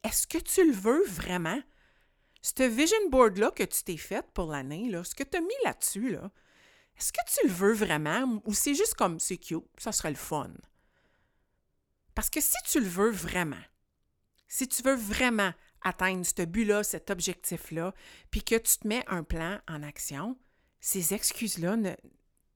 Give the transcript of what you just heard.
est-ce que tu le veux vraiment? Ce vision board-là que tu t'es fait pour l'année, là, ce que tu as mis là-dessus, là, est-ce que tu le veux vraiment ou c'est juste comme c'est cute, ça serait le fun? Parce que si tu le veux vraiment, si tu veux vraiment atteindre ce but-là, cet objectif-là, puis que tu te mets un plan en action, ces excuses-là ne,